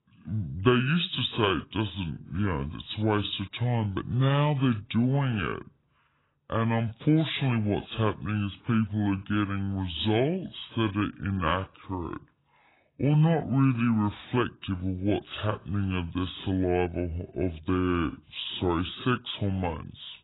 they used to say it doesn't, you know it's a waste of time, but now they're doing it. And unfortunately, what's happening is people are getting results that are inaccurate. Or not really reflective of what's happening of their saliva of their sorry sex hormones.